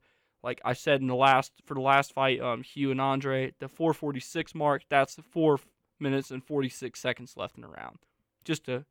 Like I said in the last for the last fight, um, Hugh and Andre, the 4:46 mark—that's four minutes and 46 seconds left in the round. Just a...